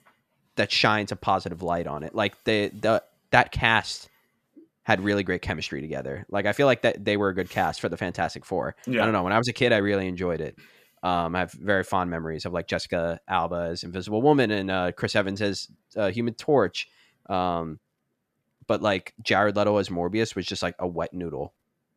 that shines a positive light on it like the the that cast had really great chemistry together. Like I feel like that they were a good cast for the Fantastic 4. Yeah. I don't know, when I was a kid I really enjoyed it. Um I have very fond memories of like Jessica Alba as Invisible Woman and uh Chris Evans as uh, Human Torch. Um but like Jared Leto as Morbius was just like a wet noodle.